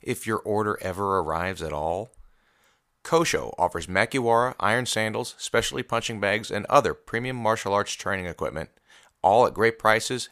if your order ever arrives at all? Kosho offers Makiwara, iron sandals, specialty punching bags, and other premium martial arts training equipment, all at great prices